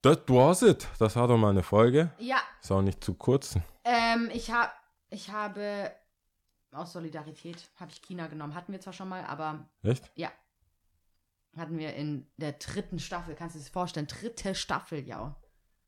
That was it. Das war doch mal eine Folge. Ja. Ist auch nicht zu kurz. Ähm, ich habe, ich habe aus Solidarität habe ich China genommen. Hatten wir zwar schon mal, aber. Echt? Ja. Hatten wir in der dritten Staffel. Kannst du es vorstellen? Dritte Staffel ja